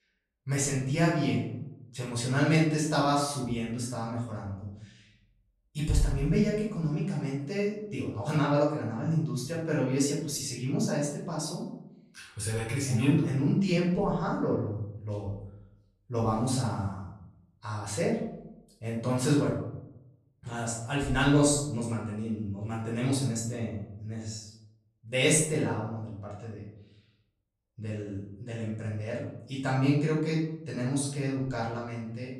me sentía bien. Si emocionalmente estaba subiendo, estaba mejorando. Y pues también veía que económicamente, digo, no ganaba lo que ganaba en la industria. Pero yo decía, pues si seguimos a este paso. O Se ve creciendo. En, en un tiempo, ajá, lo, lo, lo, lo vamos a, a hacer. Entonces, bueno, al final nos, nos, mantenimos, nos mantenemos en este. En ese. De este lado, ¿no? Del parte de, del, del emprender Y también creo que tenemos que educar la mente